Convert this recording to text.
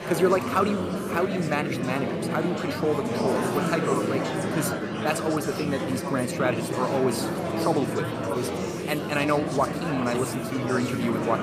because you're like, how do you how do you manage the managers? How do you control the controllers? What type of right? Because that's always the thing that these grand strategists are always troubled with is and, and i know joaquin when i listened to your interview with